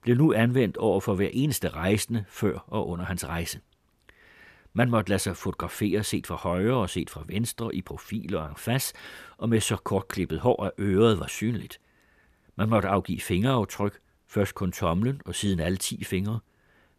blev nu anvendt over for hver eneste rejsende før og under hans rejse. Man måtte lade sig fotografere set fra højre og set fra venstre i profil og en og med så kortklippet hår og øret var synligt. Man måtte afgive fingeraftryk, først kun tommelen og siden alle ti fingre.